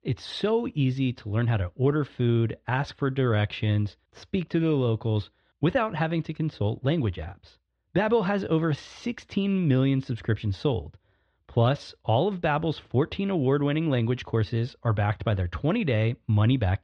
It's so easy to learn how to order food, ask for directions, speak to the locals without having to consult language apps. Babel has over 16 million subscriptions sold. Plus, all of Babel's 14 award-winning language courses are backed by their 20-day money-back